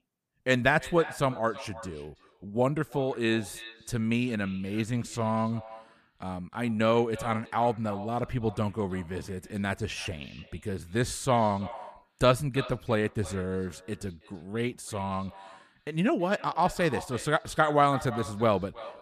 and that's what some art should do wonderful is to me an amazing song um, i know it's on an album that a lot of people don't go revisit and that's a shame because this song doesn't get the play it deserves it's a great song and you know what? I'll say this. So Scott Weiland said this as well, but